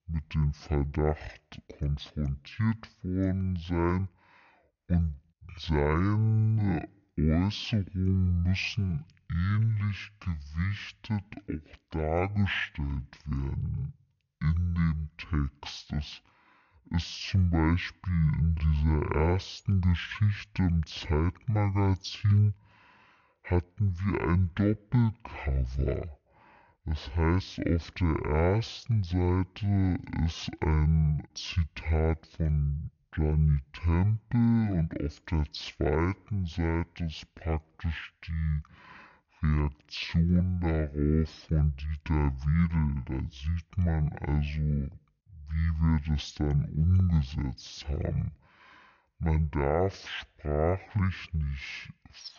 mit dem Verdacht konfrontiert worden sein. Und seine Äußerungen müssen ähnlich gewichtet auch dargestellt werden in dem Text. Das ist zum Beispiel in dieser ersten Geschichte im Zeitmagazin hatten wir ein Doppelcover. Das heißt, auf der ersten Seite ist ein Zitat von Gianni Temple und auf der zweiten Seite ist praktisch die Reaktion darauf von Dieter Wedel. Da sieht man also, wie wir das dann umgesetzt haben. Man darf sprachlich nicht